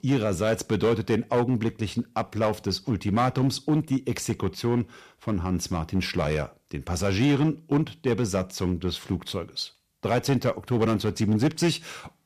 ihrerseits bedeutet den augenblicklichen Ablauf des Ultimatums und die Exekution von Hans Martin Schleier, den Passagieren und der Besatzung des Flugzeuges. 13. Oktober 1977